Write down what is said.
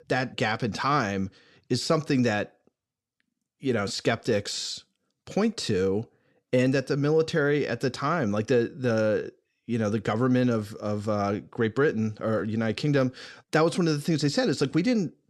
that gap in time is something that you know skeptics point to and that the military at the time like the, the you know the government of of uh, great britain or united kingdom that was one of the things they said it's like we didn't